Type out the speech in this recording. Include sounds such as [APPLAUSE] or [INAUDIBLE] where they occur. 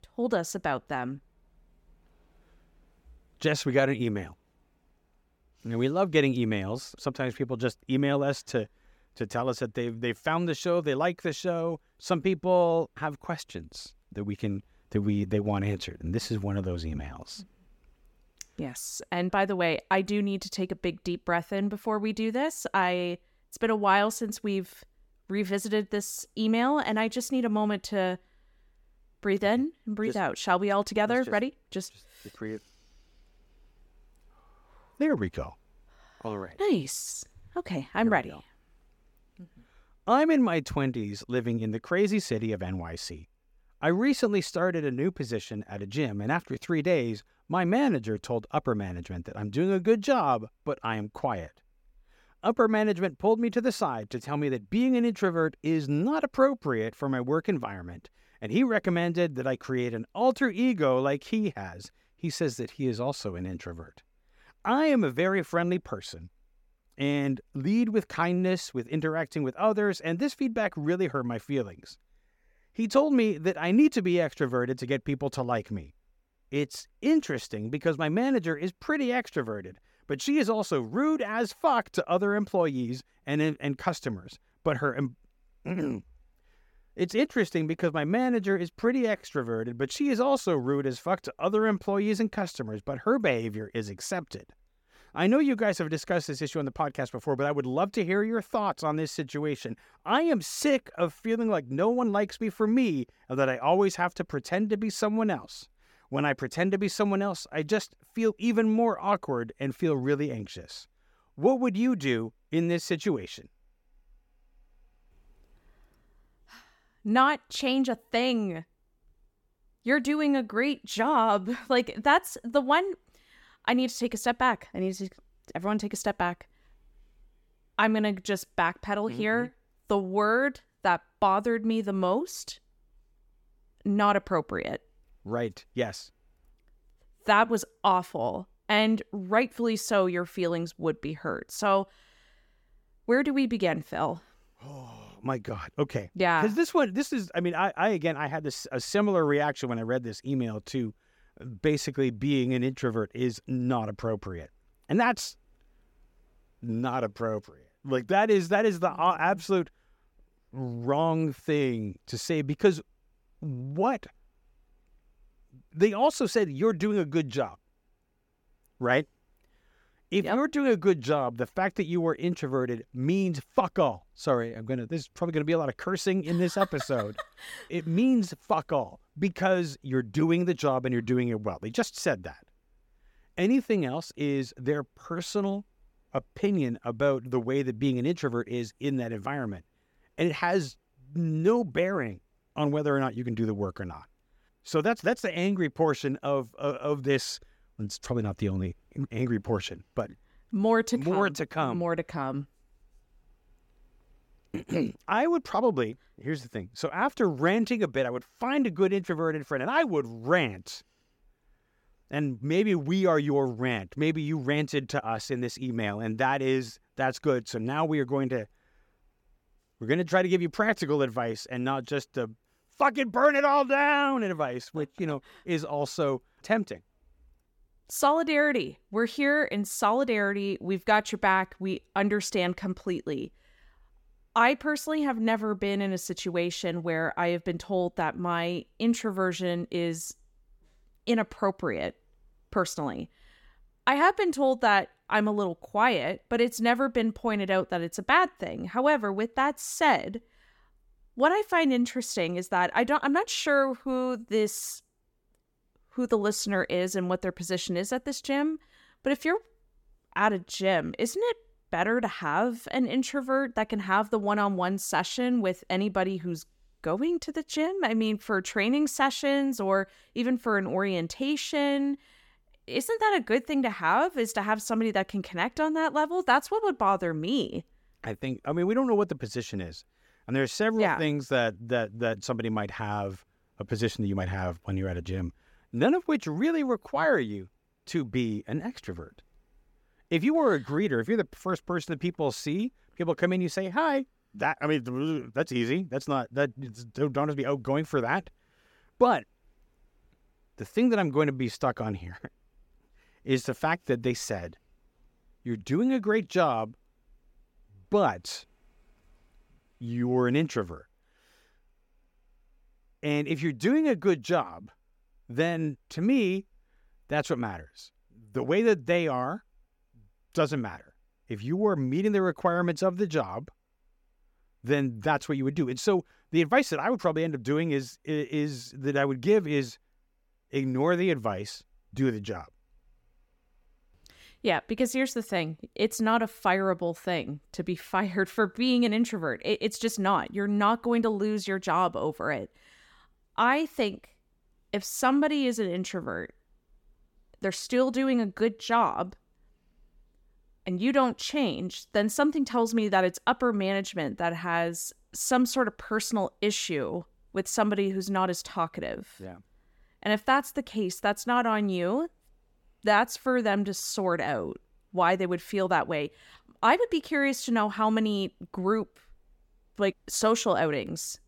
told us about them. Jess, we got an email. And we love getting emails. Sometimes people just email us to to tell us that they've, they've found the show they like the show some people have questions that we can that we they want answered and this is one of those emails yes and by the way i do need to take a big deep breath in before we do this i it's been a while since we've revisited this email and i just need a moment to breathe in okay. and breathe just, out shall we all together just, ready just create just... there we go all right nice okay i'm Here we ready go. I am in my 20s living in the crazy city of NYC. I recently started a new position at a gym and after 3 days, my manager told upper management that I'm doing a good job, but I am quiet. Upper management pulled me to the side to tell me that being an introvert is not appropriate for my work environment, and he recommended that I create an alter ego like he has. He says that he is also an introvert. I am a very friendly person and lead with kindness with interacting with others and this feedback really hurt my feelings he told me that i need to be extroverted to get people to like me it's interesting because my manager is pretty extroverted but she is also rude as fuck to other employees and, and, and customers but her em- [CLEARS THROAT] it's interesting because my manager is pretty extroverted but she is also rude as fuck to other employees and customers but her behavior is accepted I know you guys have discussed this issue on the podcast before, but I would love to hear your thoughts on this situation. I am sick of feeling like no one likes me for me and that I always have to pretend to be someone else. When I pretend to be someone else, I just feel even more awkward and feel really anxious. What would you do in this situation? Not change a thing. You're doing a great job. Like, that's the one. I need to take a step back. I need to, everyone take a step back. I'm going to just backpedal mm-hmm. here. The word that bothered me the most, not appropriate. Right. Yes. That was awful. And rightfully so, your feelings would be hurt. So, where do we begin, Phil? Oh, my God. Okay. Yeah. Because this one, this is, I mean, I, I, again, I had this a similar reaction when I read this email to, basically being an introvert is not appropriate and that's not appropriate like that is that is the absolute wrong thing to say because what they also said you're doing a good job right if yeah. you're doing a good job the fact that you were introverted means fuck all sorry i'm gonna there's probably gonna be a lot of cursing in this episode [LAUGHS] it means fuck all because you're doing the job and you're doing it well they just said that anything else is their personal opinion about the way that being an introvert is in that environment and it has no bearing on whether or not you can do the work or not so that's that's the angry portion of of, of this it's probably not the only angry portion, but more to more come. More to come. More to come. [CLEARS THROAT] I would probably here's the thing. So after ranting a bit, I would find a good introverted friend and I would rant. And maybe we are your rant. Maybe you ranted to us in this email, and that is that's good. So now we are going to we're gonna to try to give you practical advice and not just the fucking burn it all down advice, which you know, is also tempting. Solidarity. We're here in solidarity. We've got your back. We understand completely. I personally have never been in a situation where I have been told that my introversion is inappropriate personally. I have been told that I'm a little quiet, but it's never been pointed out that it's a bad thing. However, with that said, what I find interesting is that I don't I'm not sure who this who the listener is and what their position is at this gym. But if you're at a gym, isn't it better to have an introvert that can have the one-on-one session with anybody who's going to the gym? I mean for training sessions or even for an orientation. Isn't that a good thing to have is to have somebody that can connect on that level? That's what would bother me. I think I mean we don't know what the position is. And there are several yeah. things that that that somebody might have a position that you might have when you're at a gym. None of which really require you to be an extrovert. If you are a greeter, if you're the first person that people see, people come in, you say hi. That I mean, that's easy. That's not. That, it's, don't, don't have to be outgoing for that. But the thing that I'm going to be stuck on here is the fact that they said you're doing a great job, but you're an introvert, and if you're doing a good job then to me that's what matters the way that they are doesn't matter if you were meeting the requirements of the job then that's what you would do and so the advice that i would probably end up doing is, is, is that i would give is ignore the advice do the job. yeah because here's the thing it's not a fireable thing to be fired for being an introvert it, it's just not you're not going to lose your job over it i think. If somebody is an introvert, they're still doing a good job. And you don't change, then something tells me that it's upper management that has some sort of personal issue with somebody who's not as talkative. Yeah. And if that's the case, that's not on you. That's for them to sort out why they would feel that way. I would be curious to know how many group like social outings